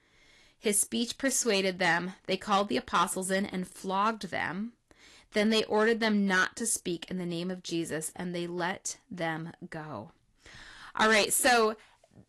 His speech persuaded them. They called the apostles in and flogged them. Then they ordered them not to speak in the name of Jesus, and they let them go. All right, so